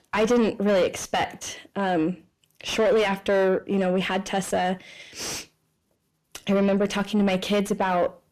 I didn't really expect. Um, shortly after, you know, we had Tessa. I remember talking to my kids about